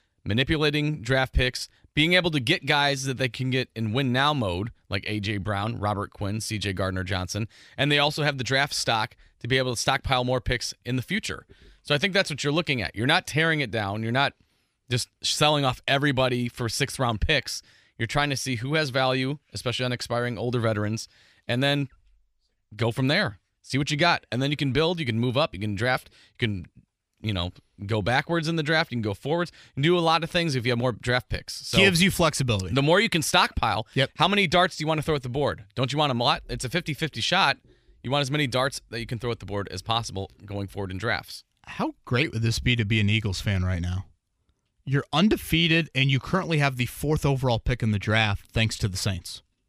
manipulating draft picks, being able to get guys that they can get in win-now mode like AJ Brown, Robert Quinn, CJ Gardner-Johnson, and they also have the draft stock to be able to stockpile more picks in the future so i think that's what you're looking at you're not tearing it down you're not just selling off everybody for 6th round picks you're trying to see who has value especially on expiring older veterans and then go from there see what you got and then you can build you can move up you can draft you can you know go backwards in the draft you can go forwards you can do a lot of things if you have more draft picks so gives you flexibility the more you can stockpile yep. how many darts do you want to throw at the board don't you want a lot it's a 50-50 shot you want as many darts that you can throw at the board as possible going forward in drafts how great would this be to be an Eagles fan right now? You're undefeated and you currently have the fourth overall pick in the draft, thanks to the Saints.